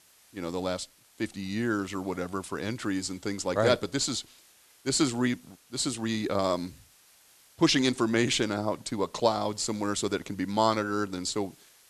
you know the last fifty years or whatever for entries and things like right. that. But this is this is re, this is re um, pushing information out to a cloud somewhere so that it can be monitored and so